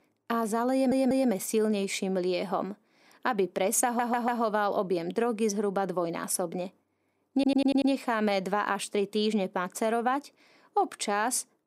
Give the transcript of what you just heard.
a zalejeme silnejším liehom, aby presahoval objem drogy zhruba dvojnásobne. Necháme 2 až 3 týždne pacerovať, občas